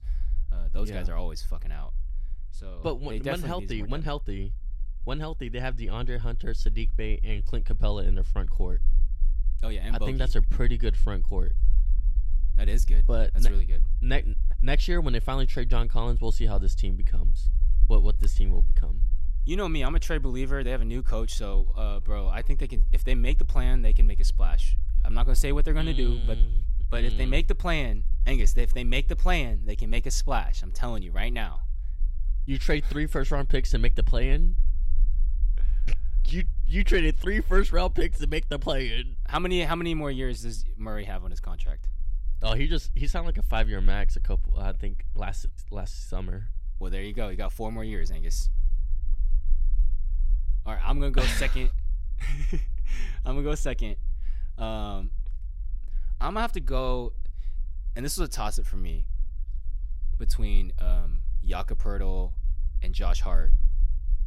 those yeah. guys are always fucking out. So But when, they when healthy one healthy. One healthy, they have DeAndre Hunter, Sadiq Bay, and Clint Capella in their front court. Oh yeah, and I bogey. think that's a pretty good front court. That is good. But That's ne- really good. Ne- next year, when they finally trade John Collins, we'll see how this team becomes what what this team will become. You know me; I'm a trade believer. They have a new coach, so uh, bro, I think they can. If they make the plan, they can make a splash. I'm not going to say what they're going to mm, do, but but mm. if they make the plan, Angus, if they make the plan, they can make a splash. I'm telling you right now. You trade three first round picks to make the play in. you you traded three first round picks to make the play in. How many How many more years does Murray have on his contract? oh he just he sounded like a five-year max a couple i think last last summer well there you go you got four more years angus all right i'm gonna go second i'm gonna go second um i'm gonna have to go and this was a toss-up for me between um yakupertel and josh hart